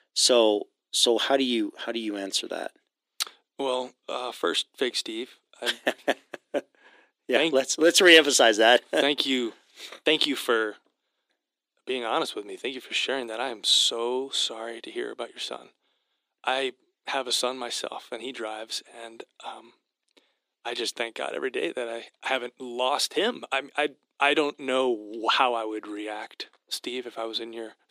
So, so how do you how do you answer that? Well, uh, first, fake Steve. I... yeah, Thank... let's let's reemphasize that. Thank you. Thank you for being honest with me. Thank you for sharing that. I am so sorry to hear about your son. I have a son myself, and he drives. And um, I just thank God every day that I haven't lost him. I I I don't know how I would react, Steve, if I was in your